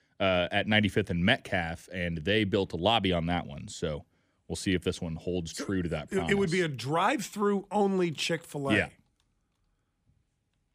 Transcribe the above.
uh, at 95th and Metcalf, and they built a lobby on that one. So we'll see if this one holds true to that promise. It would be a drive-through only Chick-fil-A. Yeah.